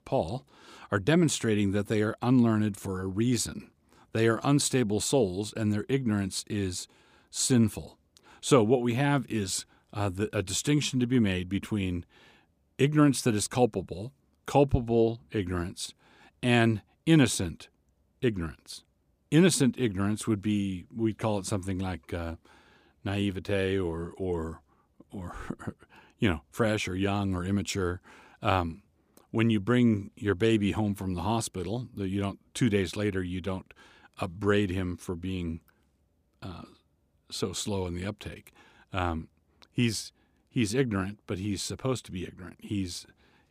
Paul, are demonstrating that they are unlearned for a reason. They are unstable souls, and their ignorance is sinful. So what we have is uh, the, a distinction to be made between ignorance that is culpable, culpable ignorance, and innocent ignorance. Innocent ignorance would be we'd call it something like uh, naivete or or or you know fresh or young or immature. Um, when you bring your baby home from the hospital, you don't two days later you don't upbraid him for being. Uh, so slow in the uptake, um, he's he's ignorant, but he's supposed to be ignorant. He's